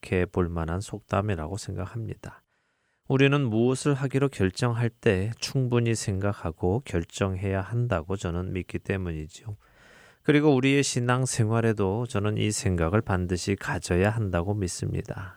볼만한 속담이라고 생각합니다. 우리는 무엇을 하기로 결정할 때 충분히 생각하고 결정해야 한다고 저는 믿기 때문이죠. 그리고 우리의 신앙 생활에도 저는 이 생각을 반드시 가져야 한다고 믿습니다.